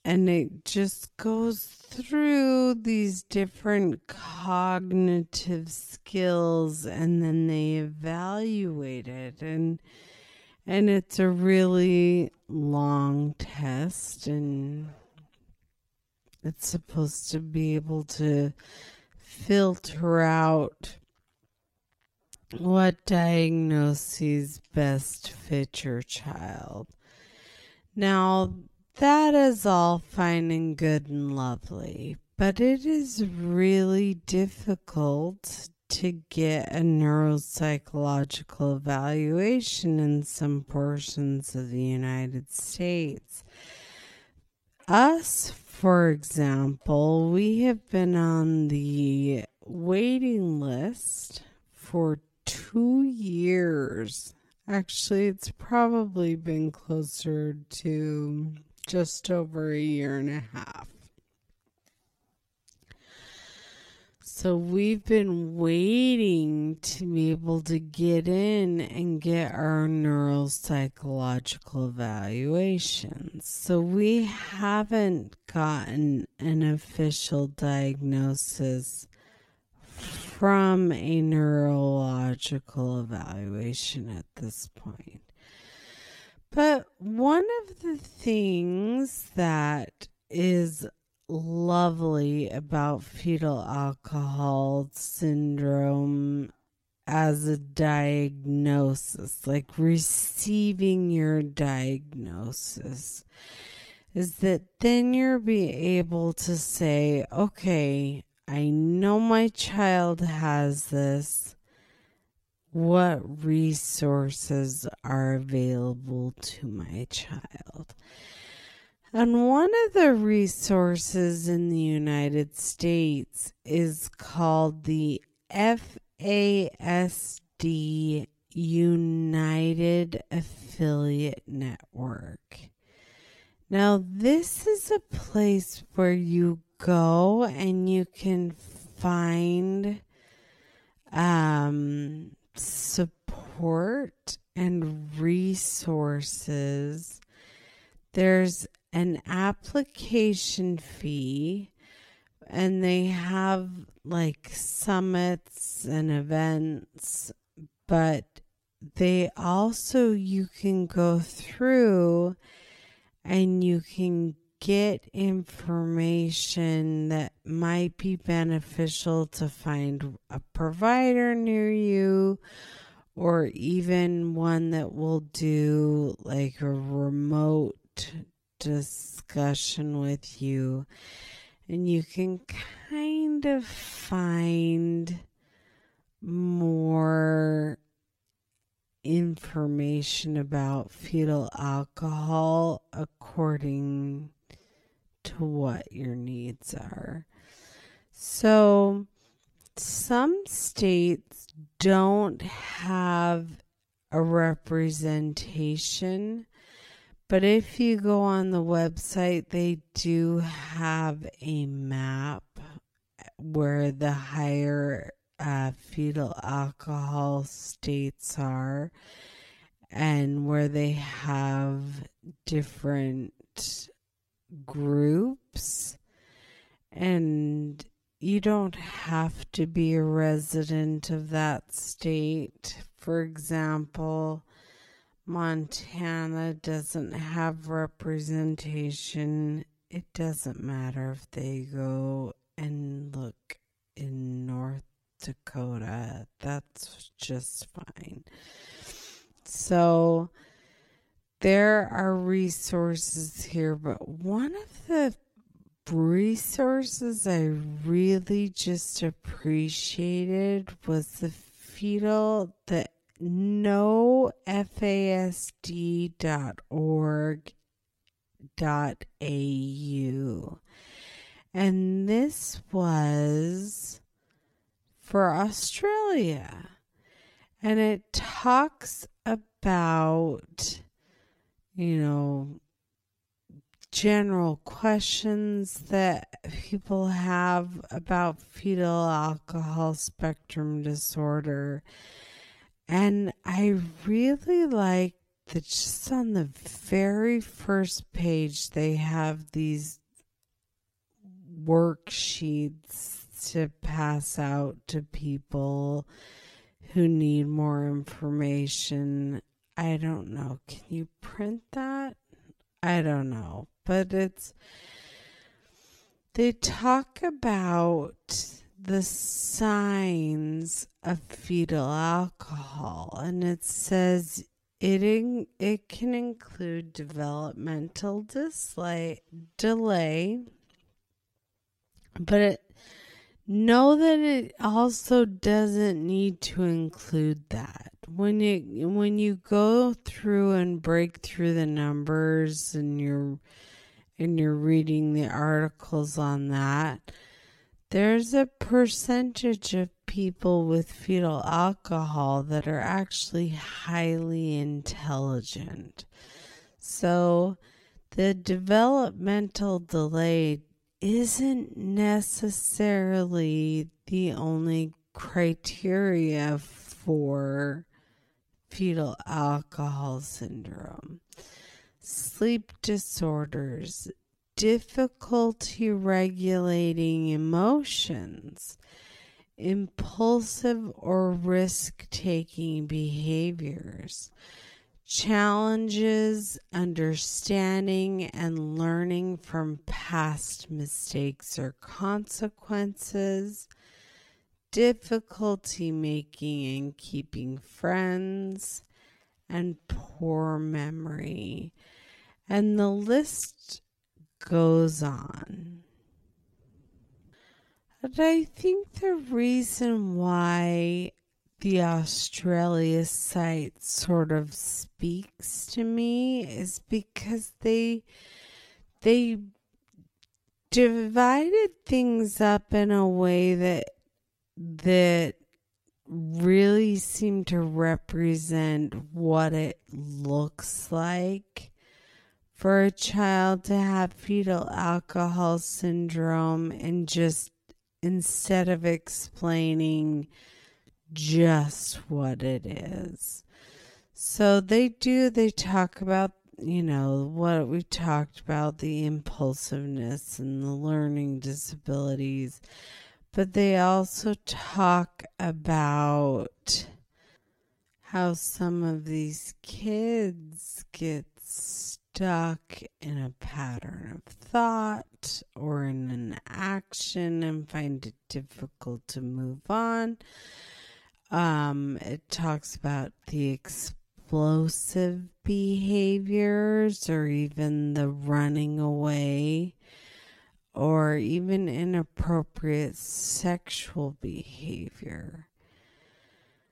and it just goes through these different cognitive skills, and then they evaluate it and and it's a really long test and it's supposed to be able to filter out what diagnoses best fit your child now that is all fine and good and lovely, but it is really difficult to get a neuropsychological evaluation in some portions of the United States us for example we have been on the waiting list for two years actually it's probably been closer to just over a year and a half so we've been waiting to be able to get in and get our neuropsychological evaluations so we haven't gotten an official diagnosis from a neurological evaluation at this point but one of the things that is lovely about fetal alcohol syndrome as a diagnosis, like receiving your diagnosis, is that then you'll be able to say, okay, I know my child has this. What resources are available to my child? And one of the resources in the United States is called the FASD United Affiliate Network. Now this is a place where you go and you can find um support and resources. There's an application fee and they have like summits and events, but they also, you can go through and you can get information that might be beneficial to find a provider near you or even one that will do like a remote discussion with you. And you can kind of find more information about fetal alcohol according to what your needs are. So some states don't have a representation. But if you go on the website, they do have a map where the higher uh, fetal alcohol states are and where they have different groups. And you don't have to be a resident of that state. For example, Montana doesn't have representation. It doesn't matter if they go and look in North Dakota, that's just fine. So there are resources here, but one of the resources I really just appreciated was the fetal the nofasd.org.au and this was for Australia and it talks about, you know, general questions that people have about fetal alcohol spectrum disorder. And I really like that just on the very first page they have these worksheets to pass out to people who need more information. I don't know, can you print that? I don't know, but it's they talk about the signs of fetal alcohol and it says it in, it can include developmental dislay, delay but it, know that it also doesn't need to include that. When you when you go through and break through the numbers and you're and you're reading the articles on that, there's a percentage of people with fetal alcohol that are actually highly intelligent. So, the developmental delay isn't necessarily the only criteria for fetal alcohol syndrome sleep disorders difficulty regulating emotions impulsive or risk taking behaviors challenges understanding and learning from past mistakes or consequences difficulty making and keeping friends and poor memory and the list goes on but i think the reason why the australia site sort of speaks to me is because they they divided things up in a way that that Really seem to represent what it looks like for a child to have fetal alcohol syndrome, and just instead of explaining just what it is. So, they do, they talk about, you know, what we talked about the impulsiveness and the learning disabilities, but they also talk about how some of these kids get stuck in a pattern of thought or in an action and find it difficult to move on. Um, it talks about the explosive behaviors or even the running away or even inappropriate sexual behavior.